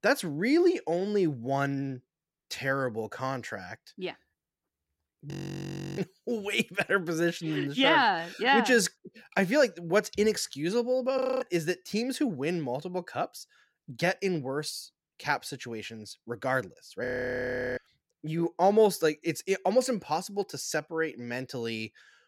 that's really only one terrible contract. Yeah. The in a way better position than the Sharks. Yeah, yeah. Which is, I feel like what's inexcusable about that is that teams who win multiple cups get in worse cap situations regardless, right? you almost like it's it, almost impossible to separate mentally,